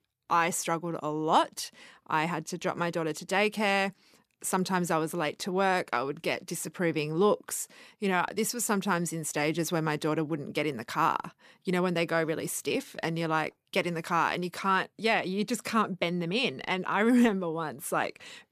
i struggled a lot i had to drop my daughter to daycare Sometimes I was late to work. I would get disapproving looks. You know, this was sometimes in stages where my daughter wouldn't get in the car. You know, when they go really stiff and you're like, get in the car and you can't, yeah, you just can't bend them in. And I remember once like